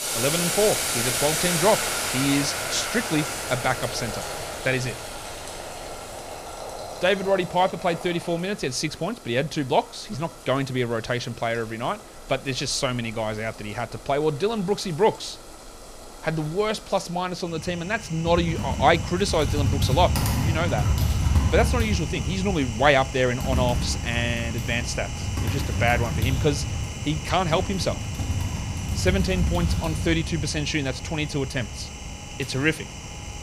11 and 4. He's a 12 team drop. He is strictly a backup centre. That is it. David Roddy Piper played 34 minutes. He had six points, but he had two blocks. He's not going to be a rotation player every night, but there's just so many guys out that he had to play. Well, Dylan Brooksy Brooks had the worst plus minus on the team, and that's not a. I criticise Dylan Brooks a lot. You know that. But that's not a usual thing. He's normally way up there in on-offs and advanced stats. It was just a bad one for him because he can't help himself. 17 points on 32% shooting. That's 22 attempts. It's horrific.